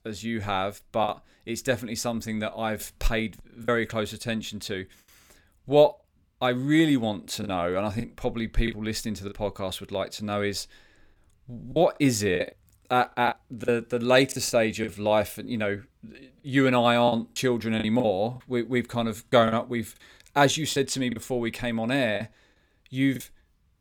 as you have, but it's definitely something that I've paid very close attention to. What I really want to know, and I think probably people listening to the podcast would like to know, is what is it? At the the later stage of life, and you know, you and I aren't children anymore. We, we've kind of grown up. We've, as you said to me before we came on air, you've